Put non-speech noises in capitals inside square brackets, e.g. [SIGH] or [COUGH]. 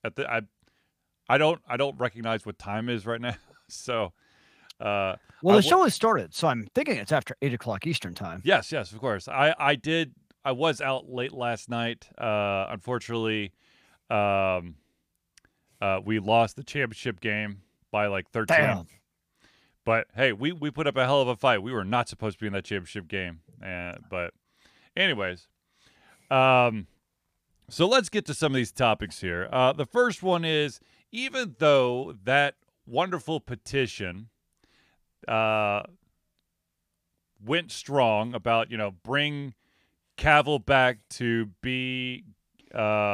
at the I, I don't I don't recognize what time is right now. [LAUGHS] so, uh, well, the show has started, so I'm thinking it's after eight o'clock Eastern time. Yes, yes, of course. I I did. I was out late last night. Uh, unfortunately, um, uh, we lost the championship game by like thirteen. Damn but hey we, we put up a hell of a fight we were not supposed to be in that championship game uh, but anyways um, so let's get to some of these topics here uh, the first one is even though that wonderful petition uh, went strong about you know bring cavil back to be